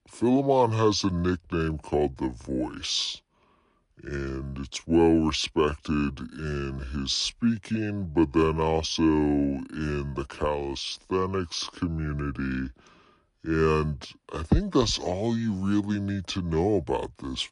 Philemon has a nickname called The Voice, and it's well respected in his speaking, but then also in the calisthenics community. And I think that's all you really need to know about this